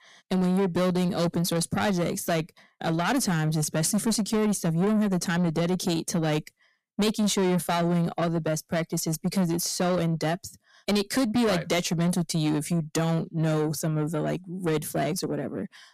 And when you're building open source projects, like a lot of times, especially for security stuff, you don't have the time to dedicate to like making sure you're following all the best practices because it's so in depth. And it could be like right. detrimental to you if you don't know some of the like red flags or whatever.